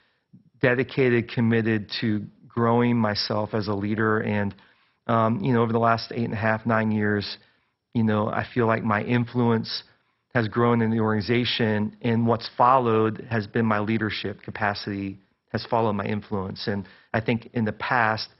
dedicated, committed to growing myself as a leader. And um, you know, over the last eight and a half nine years, you know, I feel like my influence has grown in the organization, and what's followed has been my leadership capacity has followed my influence and. I think in the past,